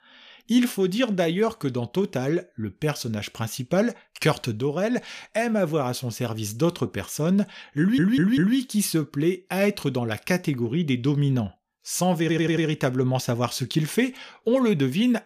Il faut dire d'ailleurs que dans Total, le personnage principal, Kurt Dorel, aime avoir à son service d'autres personnes, lui qui se plaît à être dans la catégorie des dominants. Sans véritablement savoir ce qu'il fait, on le devine